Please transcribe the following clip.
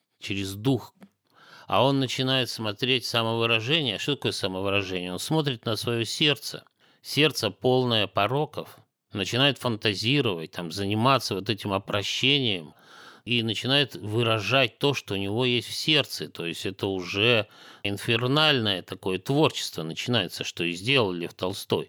через дух, а он начинает смотреть самовыражение. Что такое самовыражение? Он смотрит на свое сердце, сердце полное пороков, начинает фантазировать, там, заниматься вот этим опрощением – и начинает выражать то, что у него есть в сердце. То есть это уже инфернальное такое творчество начинается, что и сделали в Толстой.